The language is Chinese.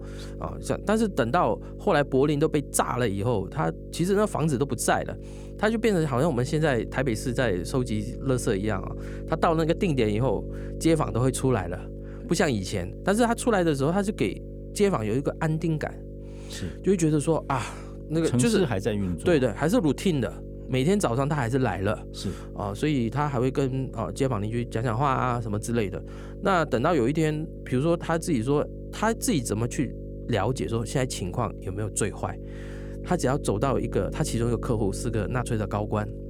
，啊，这但是等到后来柏林都被炸了以后，他其实那房子都不在了，他就变成好像我们现在台北市在收集垃圾一样啊，他到那个定点以后，街坊都会出来了，不像以前，但是他出来的时候，他就给街坊有一个安定感，是，就会觉得说啊，那个、就是、城市还在运作，对对，还是 routine 的。每天早上他还是来了，是啊、呃，所以他还会跟啊、呃、街坊邻居讲讲话啊什么之类的。那等到有一天，比如说他自己说他自己怎么去了解说现在情况有没有最坏，他只要走到一个他其中一个客户是个纳粹的高官